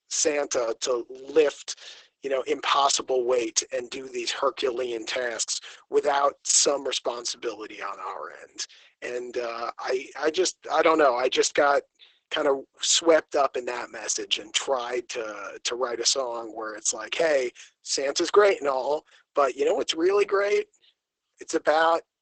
santa to lift you know impossible weight and do these herculean tasks without some responsibility on our end and uh i i just i don't know i just got kind of swept up in that message and tried to to write a song where it's like hey Santa's great and all but you know what's really great it's about